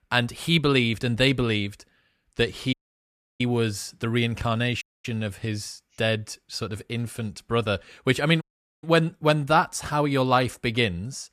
and he believed, and they believed, that he was the reincarnation of his dead, sort of infant brother. Which, I mean, when, when that's how your life begins.